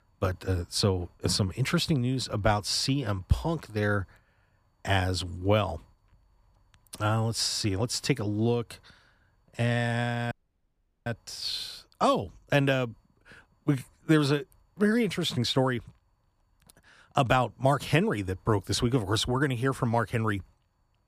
But uh, so some interesting news about CM Punk there as well. Uh, let's see. Let's take a look at oh and uh we, there was a very interesting story about Mark Henry that broke this week. Of course, we're going to hear from Mark Henry.